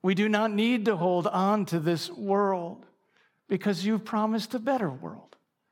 We do not need to hold on to this world because you've promised a better world.